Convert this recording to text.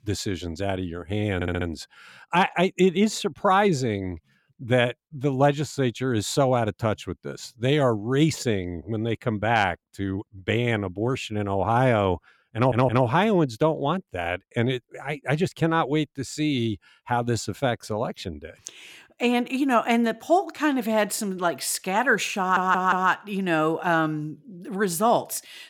decisions out of your hands. I, I it is surprising that the legislature is so out of touch with this they are racing when they come back to ban abortion in ohio and ohioans don't want that and it I, I just cannot wait to see how this affects election day. and you know and the poll kind of had some like scattershot you know um results